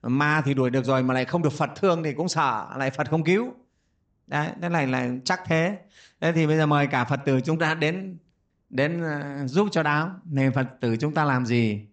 ma thì đuổi được rồi mà lại không được phật thương thì cũng sợ lại phật không cứu đấy thế này là, là chắc thế thế thì bây giờ mời cả phật tử chúng ta đến đến giúp cho đám nên phật tử chúng ta làm gì